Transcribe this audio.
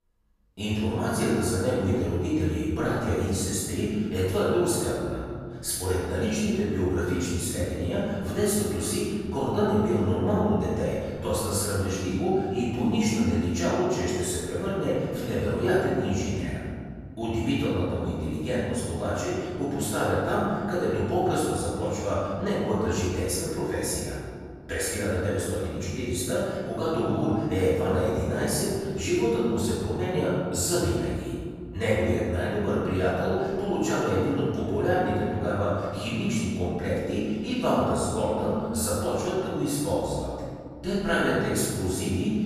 Информацията за неговите родители, братя и сестри е твърде ускъдна. Според наличните биографични сведения, в детството си Гордън е бил нормално дете, доста срамежливо и по нищо не личало, че ще се превърне в невероятен инженер. Удивителната му интелигентност обаче го поставя там, където по-късно започва неговата житейска професия. През 1940, когато Мур е едва на 11, животът му се променя завинаги. Неговият най-добър приятел получава един от популярните тогава химични комплекти и двамата с Гордън започват да го използват. Те правят експлозиви